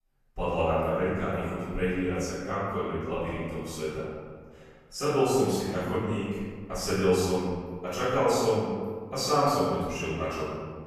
Padla na mňa veľká nechuť predírať sa kamkoľvek labyrintom sveta. Sadol som si na chodník a sedel som a čakal som, a sám som netušil na čo.